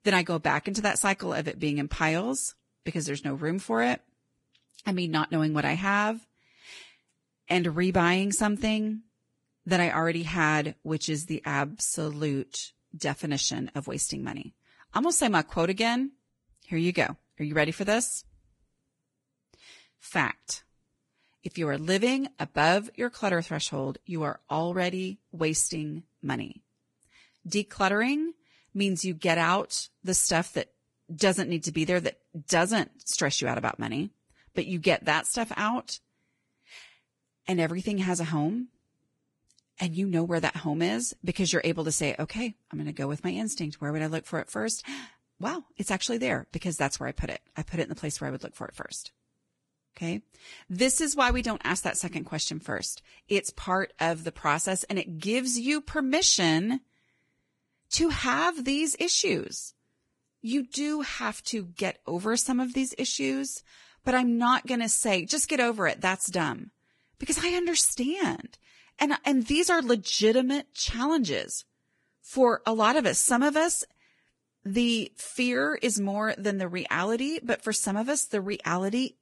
Then I go back into that cycle of it being in piles because there's no room for it. I mean, not knowing what I have, and rebuying something that I already had, which is the absolute definition of wasting money. I'm gonna say my quote again. Here you go. Are you ready for this? Fact. If you are living above your clutter threshold, you are already wasting money. Decluttering means you get out the stuff that doesn't need to be there, that doesn't stress you out about money, but you get that stuff out and everything has a home and you know where that home is because you're able to say, okay, I'm going to go with my instinct. Where would I look for it first? Wow. It's actually there because that's where I put it. I put it in the place where I would look for it first. Okay. This is why we don't ask that second question first. It's part of the process and it gives you permission to have these issues. You do have to get over some of these issues, but I'm not gonna say, just get over it. That's dumb. Because I understand. And, and these are legitimate challenges for a lot of us. Some of us. The fear is more than the reality, but for some of us, the reality